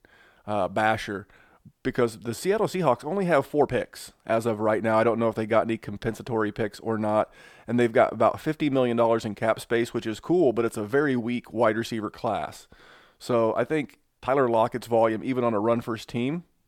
uh, basher because the Seattle Seahawks only have 4 picks as of right now I don't know if they got any compensatory picks or not and they've got about $50 million in cap space which is cool but it's a very weak wide receiver class. So I think Tyler Lockett's volume even on a run first team